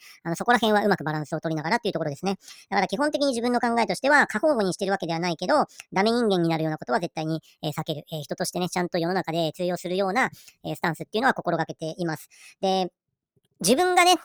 あの、そこら辺はうまくバランスを取りながらっていうところですね。だから基本的に自分の考えとしては過保護にしてるわけではないけど、ダメ人間になるようなことは絶対に避ける。人としてね、ちゃんと世の中で通用するようなスタンスっていうのは心がけています。で、自分がね